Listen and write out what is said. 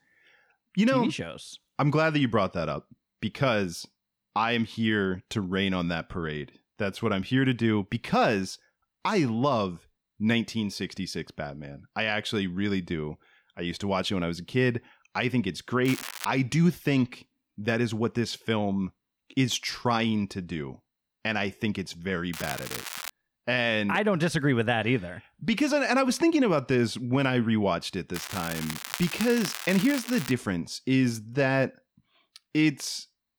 you know, TV shows. I'm glad that you brought that up because I am here to rain on that parade. That's what I'm here to do because I love. 1966 Batman. I actually really do. I used to watch it when I was a kid. I think it's great. I do think that is what this film is trying to do and I think it's very bad at it. And I don't disagree with that either. Because and I was thinking about this when I rewatched it this time because and here's the difference is that it's